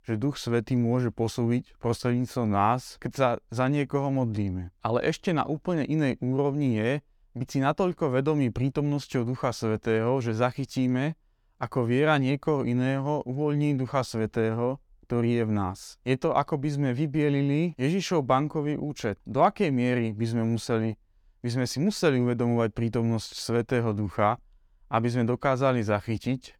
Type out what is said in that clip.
že Duch Svetý môže posúviť prostredníctvom nás, keď sa za niekoho modlíme. Ale ešte na úplne inej úrovni je byť si natoľko vedomý prítomnosťou Ducha Svetého, že zachytíme, ako viera niekoho iného uvoľní Ducha Svetého, ktorý je v nás. Je to, ako by sme vybielili Ježišov bankový účet. Do akej miery by sme museli by sme si museli uvedomovať prítomnosť Svetého Ducha, aby sme dokázali zachytiť,